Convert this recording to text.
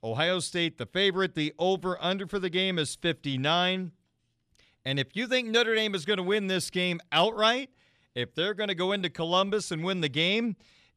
ohio state the favorite the over under for the game is 59 and if you think notre dame is going to win this game outright if they're going to go into columbus and win the game